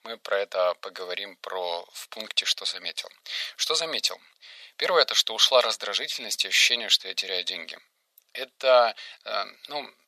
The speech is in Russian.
мы про это поговорим про в пункте «Что заметил». Что заметил? Первое, это что ушла раздражительность и ощущение, что я теряю деньги. Это, ну,